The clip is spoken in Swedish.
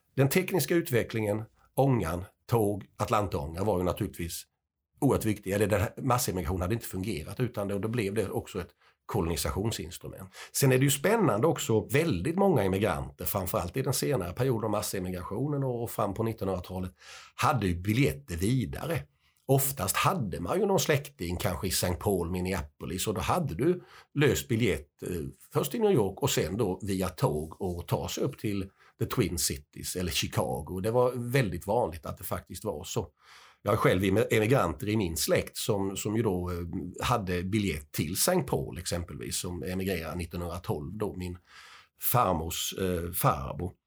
den tekniska utvecklingen, ångan, tåg, Atlantånga var ju naturligtvis oerhört viktiga. massemigration hade inte fungerat utan det och då blev det också ett kolonisationsinstrument. Sen är det ju spännande också, väldigt många emigranter, framförallt i den senare perioden av massemigrationen och fram på 1900-talet, hade biljetter vidare. Oftast hade man ju någon släkting kanske i St. Paul, Minneapolis och då hade du löst biljett först i New York och sen då via tåg och ta sig upp till The Twin Cities eller Chicago. Det var väldigt vanligt att det faktiskt var så. Jag är själv emigranter i min släkt som, som ju då hade biljett till St Paul exempelvis, som emigrerade 1912, då min farmors eh, farbo.